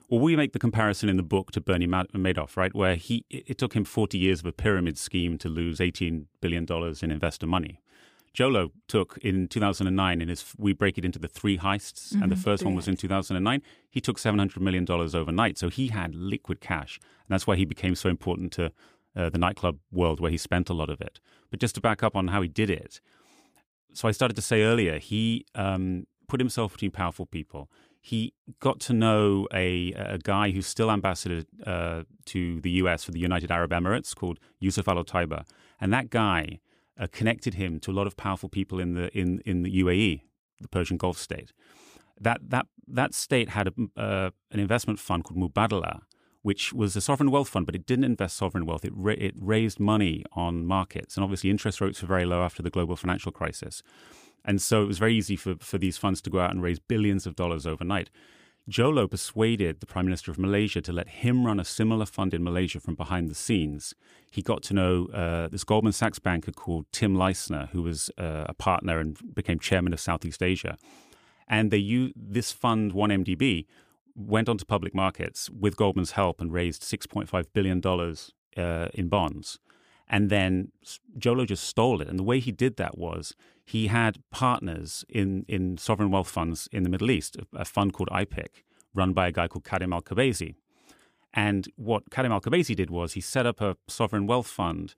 well we make the comparison in the book to Bernie Madoff, right where he it took him forty years of a pyramid scheme to lose eighteen billion dollars in investor money. Jolo took in 2009. In his, we break it into the three heists, mm-hmm. and the first yeah. one was in 2009. He took 700 million dollars overnight, so he had liquid cash, and that's why he became so important to uh, the nightclub world, where he spent a lot of it. But just to back up on how he did it, so I started to say earlier, he um, put himself between powerful people. He got to know a, a guy who's still ambassador uh, to the U.S. for the United Arab Emirates called Yusuf Al Otaiba, and that guy. Uh, connected him to a lot of powerful people in the in, in the UAE, the Persian Gulf state. That that that state had a, uh, an investment fund called Mubadala, which was a sovereign wealth fund, but it didn't invest sovereign wealth. It ra- it raised money on markets, and obviously interest rates were very low after the global financial crisis, and so it was very easy for for these funds to go out and raise billions of dollars overnight. Jolo persuaded the Prime Minister of Malaysia to let him run a similar fund in Malaysia from behind the scenes. He got to know uh, this Goldman Sachs banker called Tim Leisner, who was uh, a partner and became chairman of Southeast Asia. And they, you, this fund, 1MDB, went onto public markets with Goldman's help and raised $6.5 billion uh, in bonds. And then Jolo just stole it. And the way he did that was he had partners in, in sovereign wealth funds in the Middle East, a, a fund called IPIC, run by a guy called Kadim Al And what Kadim Al did was he set up a sovereign wealth fund,